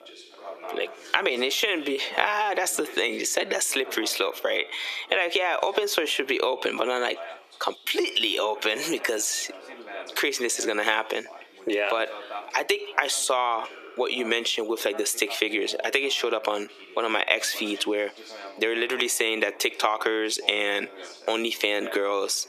like, I mean, it shouldn't be. Ah, that's the thing. You said that slippery slope, right? And, like, yeah, open source should be open, but not like completely open because craziness is going to happen. Yeah. But I think I saw what you mentioned with, like, the stick figures. I think it showed up on one of my X feeds where they're literally saying that TikTokers and, only fan girls